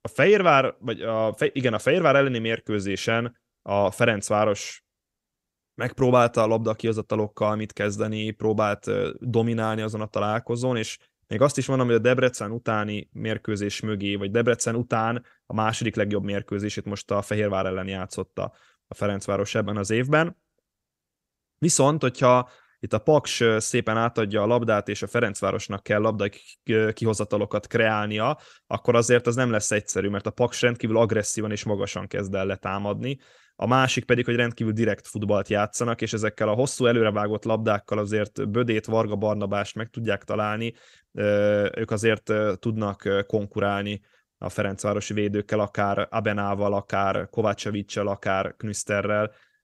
a Fejérvár, vagy a Fej- igen, a Fejérvár elleni mérkőzésen a Ferencváros megpróbálta a labda mit kezdeni, próbált dominálni azon a találkozón, és még azt is mondom, hogy a Debrecen utáni mérkőzés mögé, vagy Debrecen után a második legjobb mérkőzését most a Fehérvár ellen játszotta a Ferencváros ebben az évben. Viszont, hogyha itt a Paks szépen átadja a labdát, és a Ferencvárosnak kell labdai kihozatalokat kreálnia, akkor azért az nem lesz egyszerű, mert a Paks rendkívül agresszívan és magasan kezd el letámadni a másik pedig, hogy rendkívül direkt futballt játszanak, és ezekkel a hosszú előrevágott labdákkal azért Bödét, Varga, Barnabást meg tudják találni, öh, ők azért tudnak konkurálni a Ferencvárosi védőkkel, akár Abenával, akár Kovácsavicsel, akár Knüsterrel,